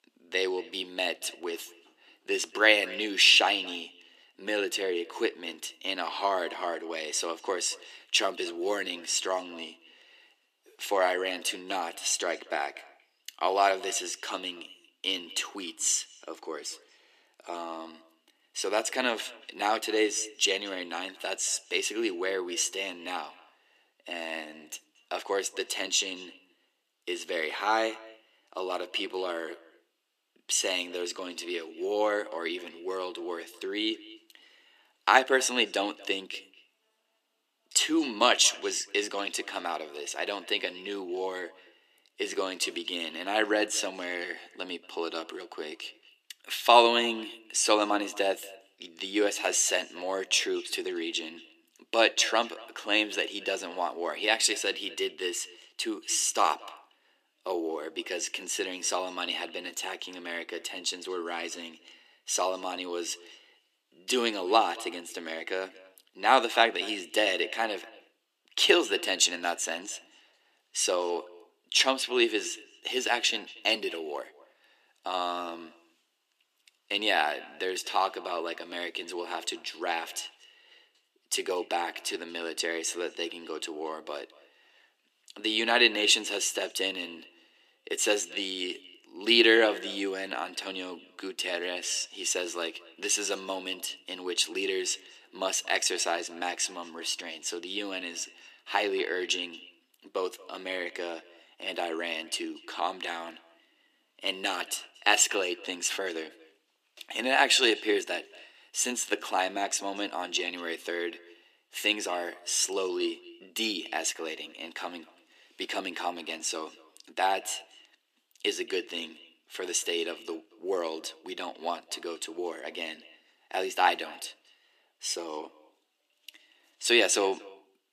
they will be met with this brand new shiny. Military equipment in a hard, hard way. So, of course, Trump is warning strongly for Iran to not strike back. A lot of this is coming in tweets, of course. Um, so, that's kind of now today's January 9th. That's basically where we stand now. And of course, the tension is very high. A lot of people are saying there's going to be a war or even World War III. I personally don't think too much was is going to come out of this. I don't think a new war is going to begin. And I read somewhere, let me pull it up real quick. Following Soleimani's death, the U.S. has sent more troops to the region, but Trump claims that he doesn't want war. He actually said he did this to stop a war because, considering Soleimani had been attacking America, tensions were rising. Soleimani was. Doing a lot against America. Now, the fact that he's dead, it kind of kills the tension in that sense. So, Trump's belief is his action ended a war. Um, and yeah, there's talk about like Americans will have to draft to go back to the military so that they can go to war. But the United Nations has stepped in and it says the leader of the UN Antonio Guterres he says like this is a moment in which leaders must exercise maximum restraint so the UN is highly urging both America and Iran to calm down and not escalate things further and it actually appears that since the climax moment on January 3rd things are slowly de-escalating and coming becoming calm again so that's, is a good thing for the state of the world. We don't want to go to war again. At least I don't. So, so yeah, so